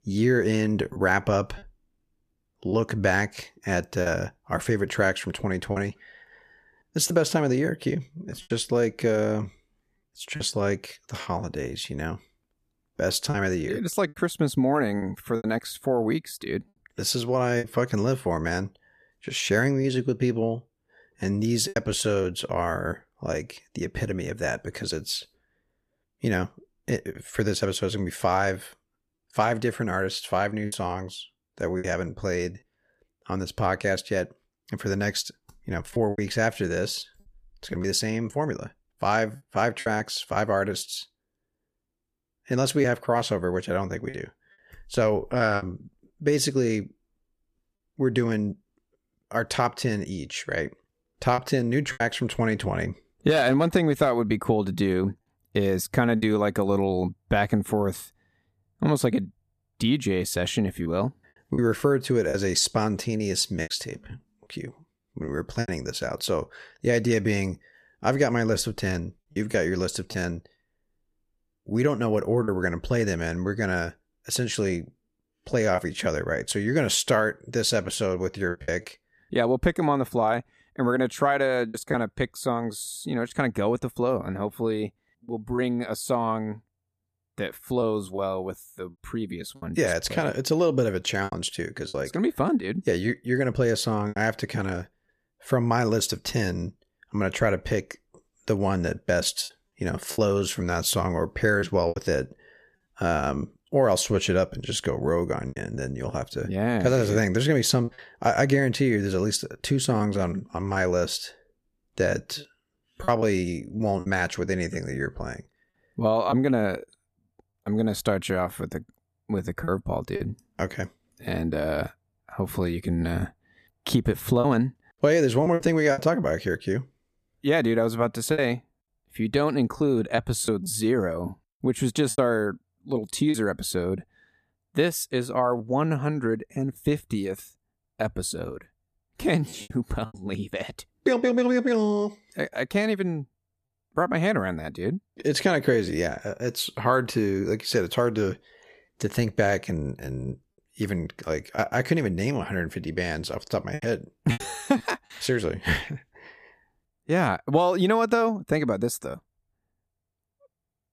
year end wrap up look back at uh, our favorite tracks from 2020 this is the best time of the year q it's just like uh, it's just like the holidays you know best time of the year it's like christmas morning for the next four weeks dude this is what i fucking live for man just sharing music with people and these episodes are like the epitome of that because it's you know it, for this episode it's going to be five five different artists five new songs that we haven't played on this podcast yet and for the next you know four weeks after this it's going to be the same formula five five tracks, five artists, unless we have crossover, which I don't think we do. So um basically we're doing our top ten each, right? Top 10 new tracks from 2020. Yeah, and one thing we thought would be cool to do is kind of do like a little back and forth, almost like a Dj session, if you will. We refer to it as a spontaneous mixtape queue when we were planning this out. so the idea being, i've got my list of 10 you've got your list of 10 we don't know what order we're gonna play them in we're gonna essentially play off each other right so you're gonna start this episode with your pick yeah we'll pick them on the fly and we're gonna try to just kind of pick songs you know just kind of go with the flow and hopefully we'll bring a song that flows well with the previous one yeah it's kind of it's a little bit of a challenge too because like it's gonna be fun dude yeah you're, you're gonna play a song i have to kind of from my list of 10 I'm gonna to try to pick the one that best, you know, flows from that song or pairs well with it. Um, or I'll switch it up and just go rogue on you, and then you'll have to. Yeah. Because that's yeah. the thing. There's gonna be some. I guarantee you. There's at least two songs on, on my list that probably won't match with anything that you're playing. Well, I'm gonna I'm gonna start you off with a with a curveball, dude. Okay. And uh hopefully you can uh keep it flowing. Well, yeah, there's one more thing we gotta talk about here, Q. Yeah, dude, I was about to say, if you don't include episode zero, which was just our little teaser episode, this is our one hundred and fiftieth episode. Can you believe it? Beow, beow, beow, beow, beow. I, I can't even wrap my head around that, dude. It's kind of crazy. Yeah, it's hard to, like you said, it's hard to to think back and and even like I, I couldn't even name one hundred and fifty bands off the top of my head. Seriously. Yeah. Well, you know what though? Think about this though.